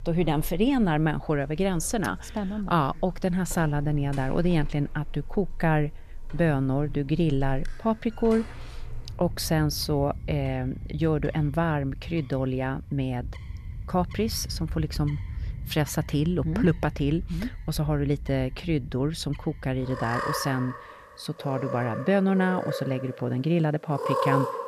och hur den förenar människor över gränsen. Spännande. Ja, och den här salladen är där och det är egentligen att du kokar bönor, du grillar paprikor och sen så eh, gör du en varm kryddolja med kapris som får liksom fräsa till och mm. pluppa till. Mm. Och så har du lite kryddor som kokar i det där och sen så tar du bara bönorna och så lägger du på den grillade paprikan,